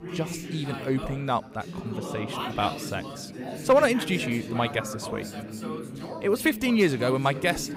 just even opening up that conversation about sex. So, I want to introduce you to my guest this week. It was 15 years ago when my guest